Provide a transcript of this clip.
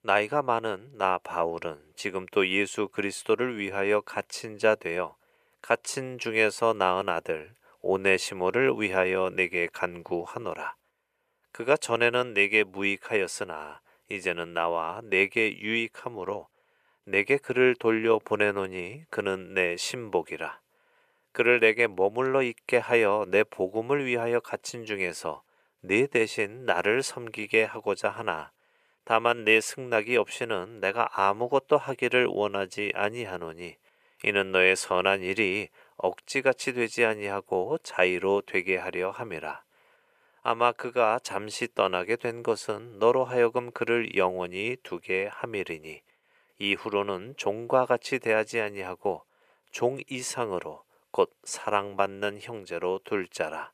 나이가 많은 나 바울은 지금도 예수 그리스도를 위하여 갇힌 자 되어 갇힌 중에서 낳은 아들 오네시모를 위하여 내게 간구하노라 그가 전에는 내게 무익하였으나 이제는 나와 내게 유익하므로 내게 그를 돌려 보내노니 그는 내 신복이라. 그를 내게 머물러 있게 하여 내 복음을 위하여 갇힌 중에서 네 대신 나를 섬기게 하고자 하나. 다만 내 승낙이 없이는 내가 아무 것도 하기를 원하지 아니하노니 이는 너의 선한 일이 억지같이 되지 아니하고 자의로 되게 하려 함이라. 아마 그가 잠시 떠나게 된 것은 너로 하여금 그를 영원히 두게 함이리니 이후로는 종과 같이 대하지 아니하고 종 이상으로 곧 사랑받는 형제로 둘자라